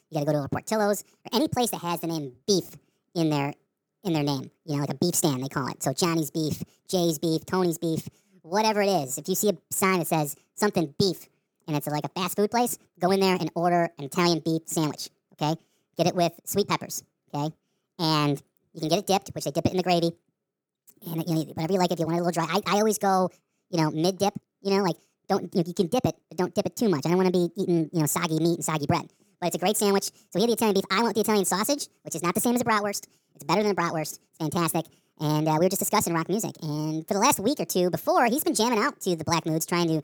you got to go to a Portillo's or any place that has the name beef in their in their name. You know, like a beef stand, they call it. So Johnny's beef, Jay's beef, Tony's beef, whatever it is. If you see a sign that says something beef, and it's like a fast food place, go in there and order an Italian beef sandwich. Okay? Get it with sweet peppers. Okay. And you can get it dipped, which they dip it in the gravy. And you know, whatever you like, if you want it a little dry. I I always go. You know, mid-dip, you know, like don't you know you can dip it, but don't dip it too much. I don't want to be eating, you know, soggy meat and soggy bread. But it's a great sandwich. So he had the Italian beef. I went with the Italian sausage, which is not the same as a bratwurst. It's better than a bratwurst. It's fantastic. And uh, we were just discussing rock music. And for the last week or two before, he's been jamming out to the black moods trying to